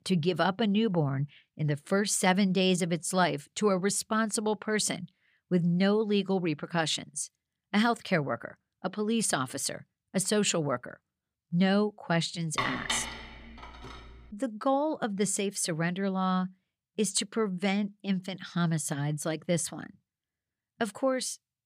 to give up a newborn in the first seven days of its life to a responsible person. With no legal repercussions, a healthcare worker, a police officer, a social worker, no questions asked. The goal of the safe surrender law is to prevent infant homicides like this one. Of course,